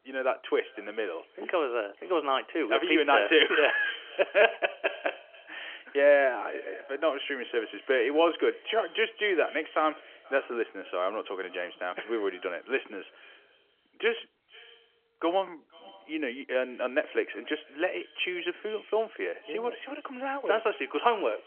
you know that twist in the middle I think I was uh, I think I was night two have pizza. you been night two yeah yeah, but not with streaming services. But it was good. Just do that next time. That's the listener. Sorry, I'm not talking to James now because we've already done it. Listeners, just go on, you know, on Netflix and just let it choose a film for you. See yeah. what see what it comes out that's with. That's actually good homework.